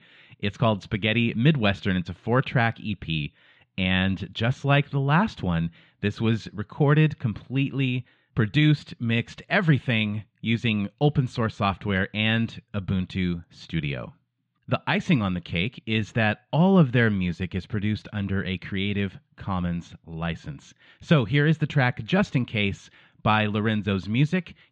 it's called Spaghetti Midwestern. It's a four track EP. And just like the last one, this was recorded completely, produced, mixed, everything. Using open source software and Ubuntu Studio. The icing on the cake is that all of their music is produced under a Creative Commons license. So here is the track, Just in Case, by Lorenzo's Music.